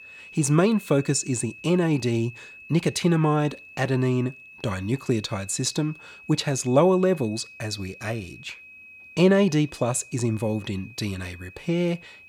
his main focus is the nad nicotinamide, adenine, dinucleotide system, which has lower levels as we age. NAD Plus is involved in DNA repair,